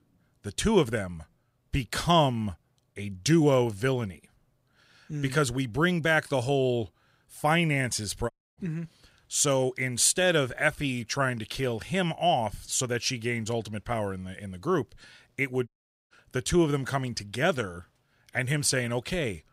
the two of them become a duo villainy. Mm-hmm. Because we bring back the whole finances problem. Mm-hmm. So, instead of Effie trying to kill him off so that she gains ultimate power in the in the group, it would the two of them coming together and him saying, "Okay,